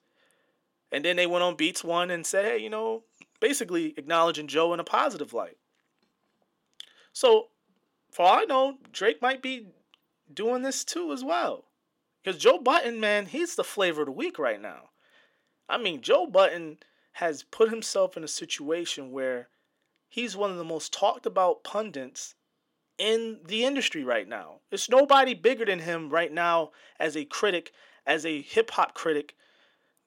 and then they went on beats one and said, Hey, you know, basically acknowledging Joe in a positive light. So, for all I know, Drake might be doing this too, as well. Because Joe Button, man, he's the flavor of the week right now. I mean, Joe Button has put himself in a situation where he's one of the most talked about pundits. In the industry right now, it's nobody bigger than him right now as a critic, as a hip hop critic,